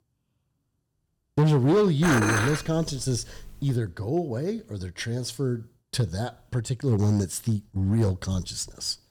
There's a real you and those consciences either go away or they're transferred to that particular one that's the real consciousness.